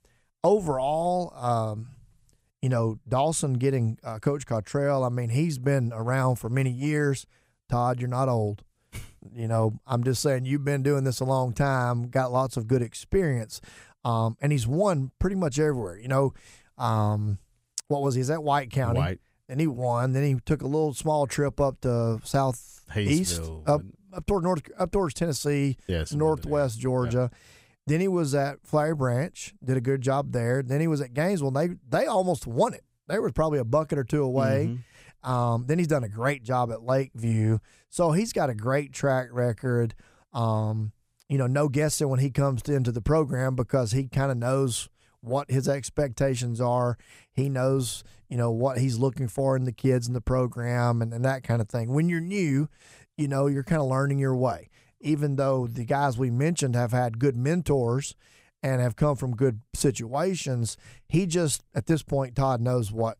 overall, um, you know, Dawson getting uh, Coach Cottrell, I mean, he's been around for many years. Todd, you're not old. You know, I'm just saying you've been doing this a long time, got lots of good experience, um, and he's won pretty much everywhere. You know, um, what was he? Is that White County? White. And he won. Then he took a little small trip up to south up up toward north, up towards Tennessee, yeah, northwest Georgia. Yep. Then he was at Flyer Branch, did a good job there. Then he was at Gainesville. And they they almost won it. They were probably a bucket or two away. Mm-hmm. Um, then he's done a great job at Lakeview. So he's got a great track record. Um, you know, no guessing when he comes to into the program because he kind of knows what his expectations are he knows you know what he's looking for in the kids in the program and, and that kind of thing when you're new you know you're kind of learning your way even though the guys we mentioned have had good mentors and have come from good situations he just at this point Todd knows what